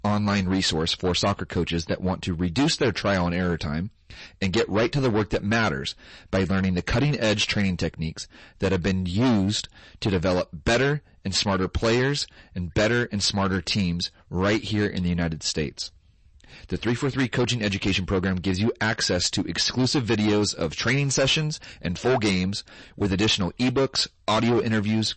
online resource for soccer coaches that want to reduce their trial and error time. And get right to the work that matters by learning the cutting edge training techniques that have been used to develop better and smarter players and better and smarter teams right here in the United States. The 343 Coaching Education Program gives you access to exclusive videos of training sessions and full games with additional ebooks, audio interviews,